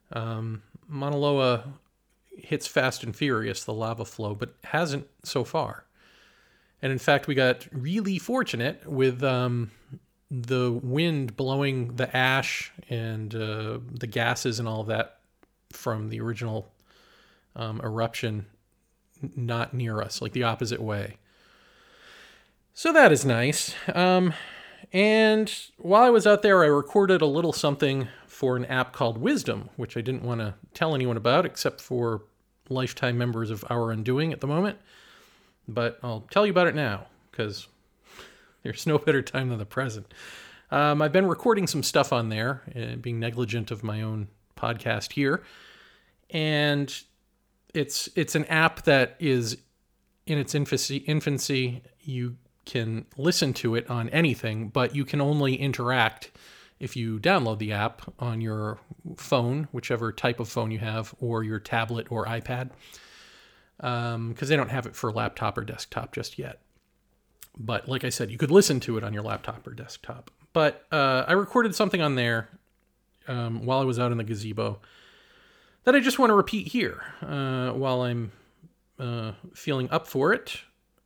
mauna loa hits fast and furious the lava flow but hasn't so far and in fact we got really fortunate with um, the wind blowing the ash and uh, the gases and all of that from the original um, eruption, not near us, like the opposite way. So that is nice. Um, and while I was out there, I recorded a little something for an app called Wisdom, which I didn't want to tell anyone about except for lifetime members of Our Undoing at the moment. But I'll tell you about it now because there's no better time than the present. Um, I've been recording some stuff on there and uh, being negligent of my own podcast here. And it's it's an app that is in its infancy, infancy. You can listen to it on anything, but you can only interact if you download the app on your phone, whichever type of phone you have, or your tablet or iPad, because um, they don't have it for laptop or desktop just yet. But like I said, you could listen to it on your laptop or desktop. But uh, I recorded something on there um, while I was out in the gazebo that i just want to repeat here uh, while i'm uh, feeling up for it